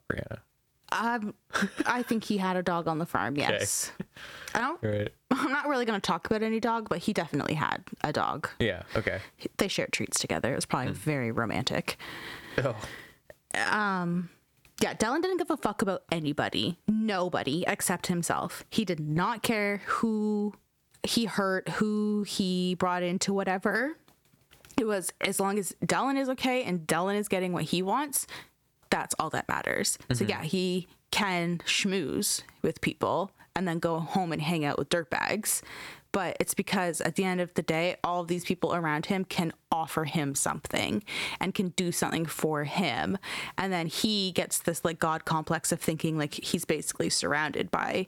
Brianna. Um, I think he had a dog on the farm, Yes. Kay. I don't right. I'm not really gonna talk about any dog, but he definitely had a dog. Yeah, okay. They shared treats together. It was probably mm. very romantic. Oh. Um, yeah, Dylan didn't give a fuck about anybody. Nobody except himself. He did not care who he hurt, who he brought into whatever. It was as long as Dylan is okay and Delon is getting what he wants, that's all that matters. Mm-hmm. So yeah, he can schmooze with people. And then go home and hang out with dirtbags. But it's because at the end of the day, all of these people around him can offer him something and can do something for him. And then he gets this like God complex of thinking like he's basically surrounded by